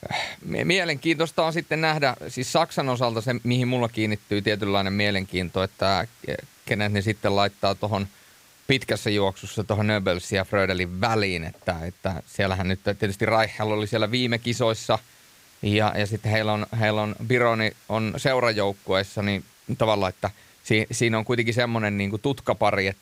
Mielenkiintoista on sitten nähdä, siis Saksan osalta se, mihin mulla kiinnittyy tietynlainen mielenkiinto, että kenet ne sitten laittaa tuohon pitkässä juoksussa tuohon Nöbelsin ja Frödelin väliin. Että, että siellähän nyt tietysti raichel oli siellä viime kisoissa ja, ja sitten heillä on, heillä on Bironi on seurajoukkueessa, niin tavallaan, että si, siinä on kuitenkin semmoinen niin tutkapari,